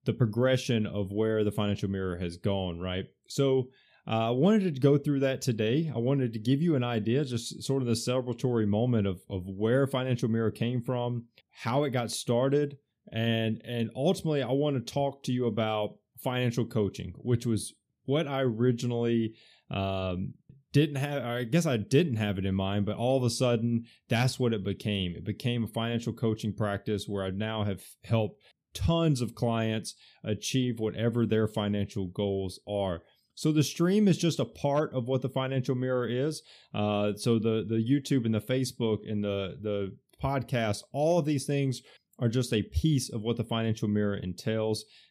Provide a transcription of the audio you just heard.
The progression of where the financial mirror has gone, right? So I uh, wanted to go through that today. I wanted to give you an idea, just sort of the celebratory moment of, of where financial mirror came from, how it got started, and and ultimately I want to talk to you about financial coaching, which was what I originally um, didn't have. Or I guess I didn't have it in mind, but all of a sudden that's what it became. It became a financial coaching practice where I now have helped tons of clients achieve whatever their financial goals are so the stream is just a part of what the financial mirror is uh, so the the YouTube and the Facebook and the the podcast all of these things are just a piece of what the financial mirror entails